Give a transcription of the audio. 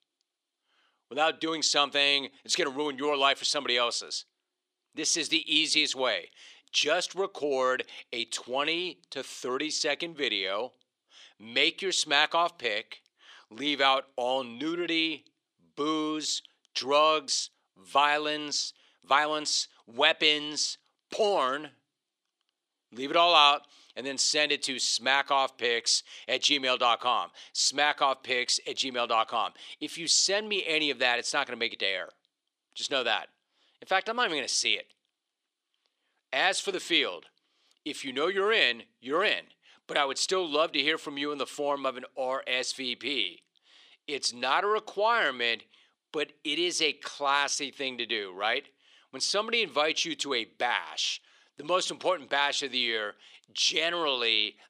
without doing something that's going to ruin your life for somebody else's this is the easiest way just record a 20 to 30 second video Make your smack off pick, leave out all nudity, booze, drugs, violence, violence, weapons, porn, leave it all out, and then send it to smackoffpicks at gmail.com. SmackOffpicks at gmail.com. If you send me any of that, it's not gonna make it to air. Just know that. In fact, I'm not even gonna see it. As for the field, if you know you're in, you're in. But I would still love to hear from you in the form of an RSVP. It's not a requirement, but it is a classy thing to do, right? When somebody invites you to a bash, the most important bash of the year, generally